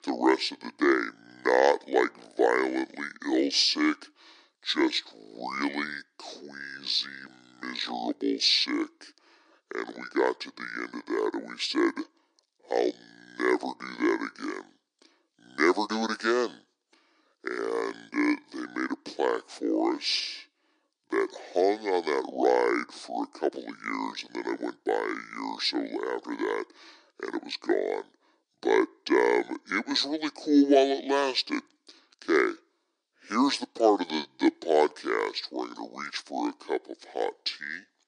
the rest of the day, not like violently ill sick, just really queasy, miserable sick. And we got to the end of that and we said, I'll never do that again, never do it again. And uh, they made a plaque for us. That hung on that ride for a couple of years. And then I went by a year or so after that and it was gone. But um, it was really cool while it lasted. Okay, here's the part of the, the podcast where I'm going to reach for a cup of hot tea,